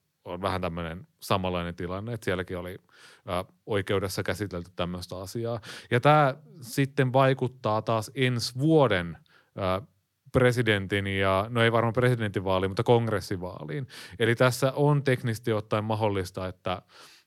on vähän tämmöinen samanlainen tilanne, että sielläkin oli oikeudessa käsitelty tämmöistä asiaa. Ja tämä sitten vaikuttaa taas ensi vuoden presidentin ja, no ei varmaan presidentinvaaliin, mutta kongressivaaliin. Eli tässä on teknisesti ottaen mahdollista, että